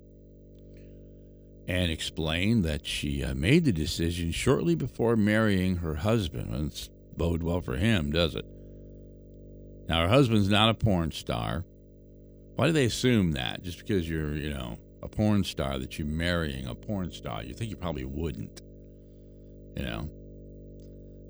and explained that she uh, made the decision shortly before marrying her husband and well, bode well for him does it now her husband's not a porn star why do they assume that just because you're you know a porn star that you're marrying a porn star you think you probably wouldn't you know